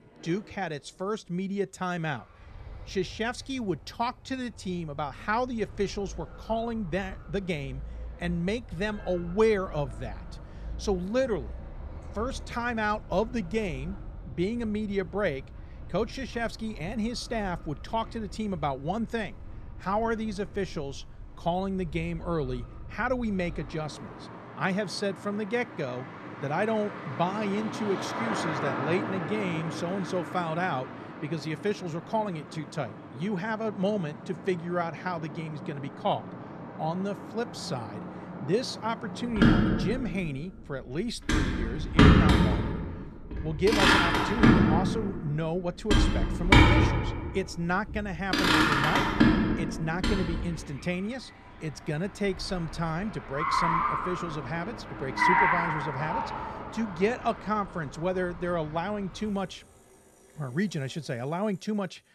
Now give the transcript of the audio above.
duke had its first media timeout sheshewsky would talk to the team about how the officials were calling the, the game and make them aware of that so literally first timeout of the game being a media break Coach Szefsky and his staff would talk to the team about one thing. How are these officials calling the game early? How do we make adjustments? I have said from the get go that I don't buy into excuses that late in a game so and so fouled out because the officials are calling it too tight. You have a moment to figure out how the game is going to be called. On the flip side, this opportunity now with Jim Haney for at least three years, if not longer. Will give us an opportunity to also know what to expect from officials. It's not gonna happen overnight. It's not gonna be instantaneous. It's gonna take some time to break some officials of habits, to break supervisors of habits, to get a conference, whether they're allowing too much, or a region, I should say, allowing too much